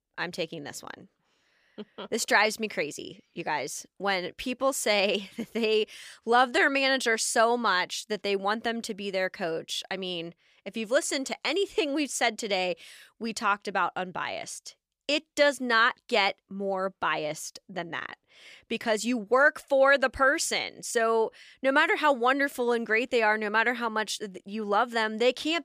I'm taking this one. this drives me crazy, you guys, when people say that they love their manager so much that they want them to be their coach. I mean, if you've listened to anything we've said today, we talked about unbiased. It does not get more biased than that because you work for the person. So, no matter how wonderful and great they are, no matter how much you love them, they